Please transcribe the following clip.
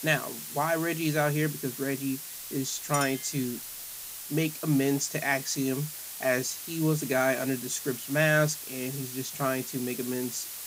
now why reggie's out here because reggie is trying to make amends to axiom as he was the guy under the script's mask and he's just trying to make amends